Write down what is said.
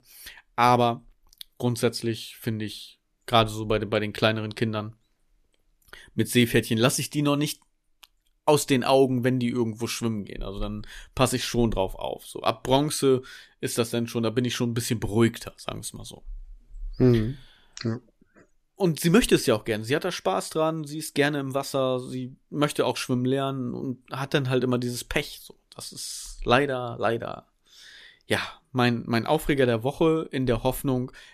Aber grundsätzlich finde ich, gerade so bei den, bei den kleineren Kindern, mit Seepferdchen lasse ich die noch nicht aus den Augen, wenn die irgendwo schwimmen gehen. Also dann passe ich schon drauf auf. So, ab Bronze ist das denn schon, da bin ich schon ein bisschen beruhigter, sagen wir es mal so. Mhm. Ja. Und sie möchte es ja auch gern. Sie hat da Spaß dran. Sie ist gerne im Wasser. Sie möchte auch schwimmen lernen und hat dann halt immer dieses Pech. So. Das ist leider, leider. Ja. Mein, mein Aufreger der Woche in der Hoffnung,